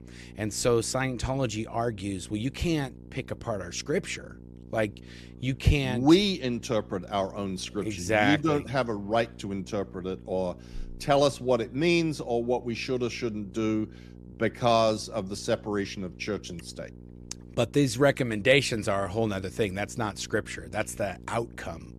and so scientology argues well you can't pick apart our scripture like you can't we interpret our own scripture exactly. we don't have a right to interpret it or tell us what it means or what we should or shouldn't do because of the separation of church and state but these recommendations are a whole nother thing. That's not scripture. That's the outcome